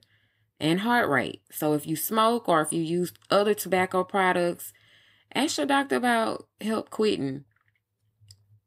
and heart rate. So, if you smoke or if you use other tobacco products, ask your doctor about help quitting.